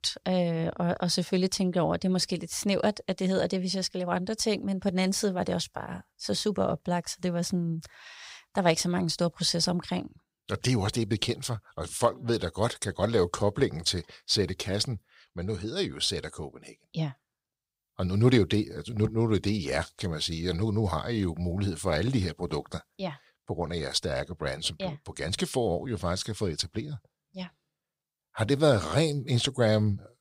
og, selvfølgelig tænkte jeg over, at det er måske lidt snævert, at det hedder det, hvis jeg skal lave andre ting. Men på den anden side var det også bare så super oplagt, så det var sådan... Der var ikke så mange store processer omkring og det er jo også det, I bekendt for. Og folk ved da godt, kan godt lave koblingen til sætte kassen. Men nu hedder I jo Sæt og Ja. Og nu, nu er det jo det, altså nu, nu er det, det, I er, kan man sige. Og nu, nu har I jo mulighed for alle de her produkter. Yeah. På grund af jeres stærke brand, som yeah. du på, ganske få år jo faktisk har fået etableret. Ja. Yeah. Har det været ren Instagram